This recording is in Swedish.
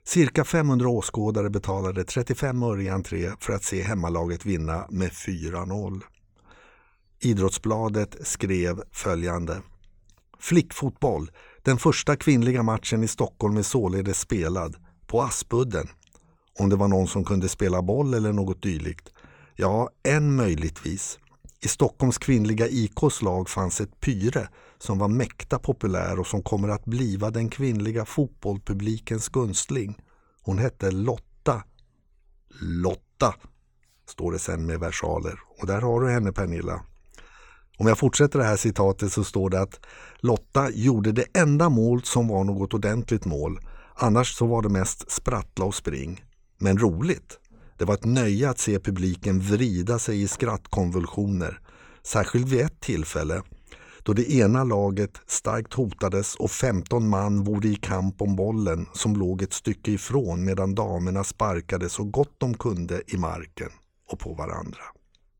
Cirka 500 åskådare betalade 35 öre för att se hemmalaget vinna med 4-0. Idrottsbladet skrev följande. Flickfotboll, den första kvinnliga matchen i Stockholm är således spelad, på Aspudden. Om det var någon som kunde spela boll eller något dylikt? Ja, en möjligtvis. I Stockholms kvinnliga IKs lag fanns ett pyre som var mäkta populär och som kommer att bliva den kvinnliga fotbollpublikens gunstling. Hon hette Lotta. Lotta, står det sen med versaler. Och där har du henne Pernilla. Om jag fortsätter det här citatet så står det att Lotta gjorde det enda mål som var något ordentligt mål. Annars så var det mest sprattla och spring. Men roligt. Det var ett nöje att se publiken vrida sig i skrattkonvulsioner. Särskilt vid ett tillfälle då det ena laget starkt hotades och 15 man vore i kamp om bollen som låg ett stycke ifrån medan damerna sparkade så gott de kunde i marken och på varandra.